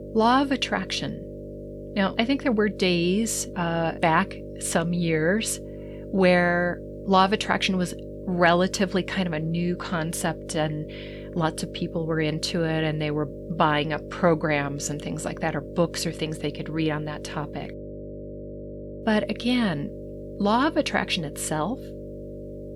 Law of attraction. Now, I think there were days uh, back some years where law of attraction was relatively kind of a new concept, and lots of people were into it and they were buying up programs and things like that or books or things they could read on that topic. But again, law of attraction itself,